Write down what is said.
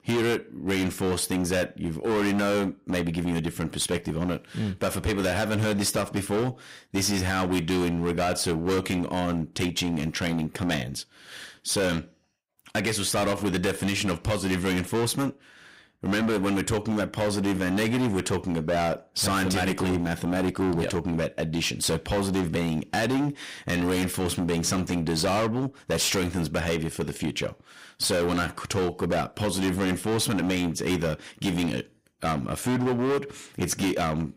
hear it reinforce things that you've already know maybe giving you a different perspective on it mm. but for people that haven't heard this stuff before this is how we do in regards to working on teaching and training commands so i guess we'll start off with a definition of positive reinforcement Remember when we're talking about positive and negative, we're talking about Mathematically. scientifically, mathematical, we're yeah. talking about addition. So positive being adding and reinforcement being something desirable that strengthens behavior for the future. So when I talk about positive reinforcement, it means either giving it, um, a food reward, it's gi- um,